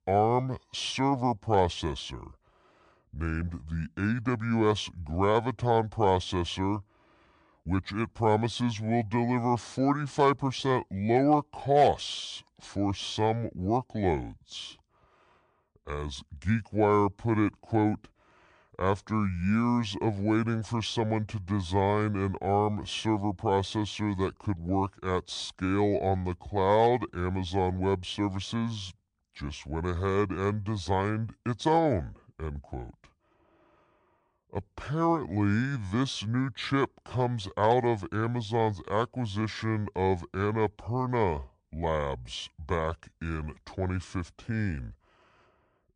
ARM server processor named the AWS Graviton processor, which it promises will deliver 45% lower costs for some workloads. As GeekWire put it, quote, after years of waiting for someone to design an ARM server processor that could work at scale on the cloud, Amazon Web Services just went ahead and designed its own, end quote. Apparently, this new chip comes out of Amazon's acquisition of Annapurna Labs back in 2015.